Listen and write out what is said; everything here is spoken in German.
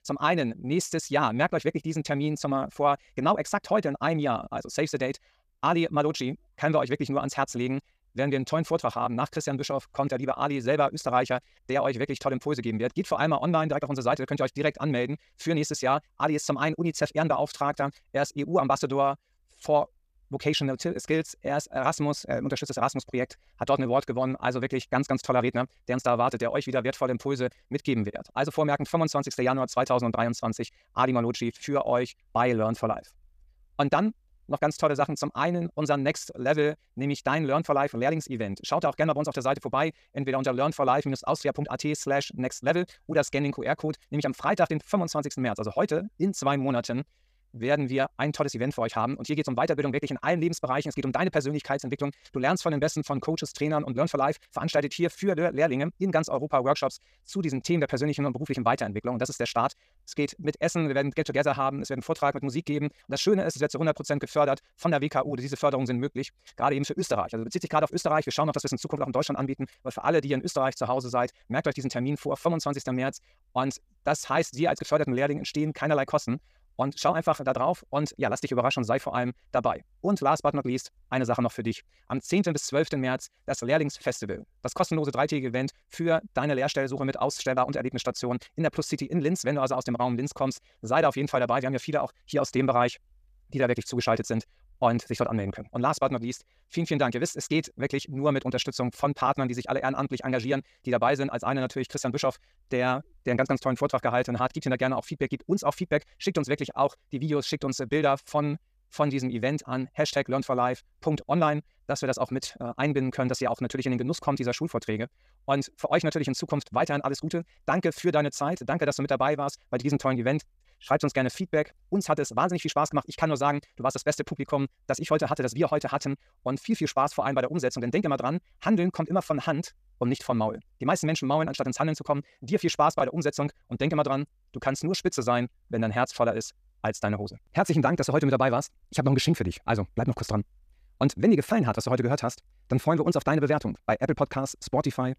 Zum einen nächstes Jahr. Merkt euch wirklich diesen Termin zum, vor genau exakt heute in einem Jahr. Also save the date. Ali Malochi können wir euch wirklich nur ans Herz legen. Werden wir einen tollen Vortrag haben. Nach Christian Bischof kommt der liebe Ali selber, Österreicher. Der euch wirklich tolle Impulse geben wird. Geht vor allem mal online direkt auf unsere Seite. Da könnt ihr euch direkt anmelden für nächstes Jahr. Ali ist zum einen UNICEF-Ehrenbeauftragter, er ist EU-Ambassador for Vocational Skills, er ist Erasmus, er unterstützt das Erasmus-Projekt, hat dort einen Award gewonnen. Also wirklich ganz, ganz toller Redner. Der uns da erwartet, der euch wieder wertvolle Impulse mitgeben wird. Also vormerkend: 25. Januar 2023, Adi Malucci für euch bei Learn for Life. Und dann noch ganz tolle Sachen: zum einen unser Next Level. Nämlich dein Learn for Life Lehrlingsevent. Schaut da auch gerne mal bei uns auf der Seite vorbei, entweder unter learnforlife-austria.at/nextlevel oder scan den QR-Code. Nämlich am Freitag den 25. März, also heute in zwei Monaten. Werden wir ein tolles Event für euch haben. Und hier geht es um Weiterbildung wirklich in allen Lebensbereichen. Es geht um deine Persönlichkeitsentwicklung. Du lernst von den Besten, von Coaches, Trainern und Learn for Life veranstaltet hier für Lehr- Lehrlinge in ganz Europa Workshops zu diesen Themen der persönlichen und beruflichen Weiterentwicklung. Und das ist der Start. Es geht mit Essen, wir werden Get-together haben, es werden Vortrag mit Musik geben. Und das Schöne ist, es wird zu 100 Prozent gefördert von der WKU. Diese Förderungen sind möglich, gerade eben für Österreich. Also es bezieht sich gerade auf Österreich. Wir schauen noch, dass wir es in Zukunft auch in Deutschland anbieten. Aber für alle, die hier in Österreich zu Hause seid, merkt euch diesen Termin vor 25. März. Und das heißt, Sie als geförderten Lehrling entstehen keinerlei Kosten. Und schau einfach da drauf und ja, lass dich überraschen und sei vor allem dabei. Und last but not least, eine Sache noch für dich. Am 10. bis 12. März das Lehrlingsfestival. Das kostenlose dreitägige Event für deine Lehrstellsuche mit Aussteller und Erlebnisstationen in der Plus City in Linz. Wenn du also aus dem Raum Linz kommst, sei da auf jeden Fall dabei. Wir haben ja viele auch hier aus dem Bereich, die da wirklich zugeschaltet sind. Und sich dort anmelden können. Und last but not least, vielen, vielen Dank. Ihr wisst, es geht wirklich nur mit Unterstützung von Partnern, die sich alle ehrenamtlich engagieren, die dabei sind. Als einer natürlich Christian Bischoff, der, der einen ganz, ganz tollen Vortrag gehalten hat. Gibt Ihnen da gerne auch Feedback, gibt uns auch Feedback, schickt uns wirklich auch die Videos, schickt uns Bilder von, von diesem Event an hashtag learnforlife.online dass wir das auch mit äh, einbinden können, dass ihr auch natürlich in den Genuss kommt dieser Schulvorträge. Und für euch natürlich in Zukunft weiterhin alles Gute. Danke für deine Zeit. Danke, dass du mit dabei warst bei diesem tollen Event. Schreibt uns gerne Feedback. Uns hat es wahnsinnig viel Spaß gemacht. Ich kann nur sagen, du warst das beste Publikum, das ich heute hatte, das wir heute hatten. Und viel, viel Spaß vor allem bei der Umsetzung. Denn denk immer dran, Handeln kommt immer von Hand und nicht von Maul. Die meisten Menschen maulen, anstatt ins Handeln zu kommen. Dir viel Spaß bei der Umsetzung. Und denk immer dran, du kannst nur spitze sein, wenn dein Herz voller ist als deine Hose. Herzlichen Dank, dass du heute mit dabei warst. Ich habe noch ein Geschenk für dich. Also bleib noch kurz dran. Und wenn dir gefallen hat, was du heute gehört hast, dann freuen wir uns auf deine Bewertung bei Apple Podcasts, Spotify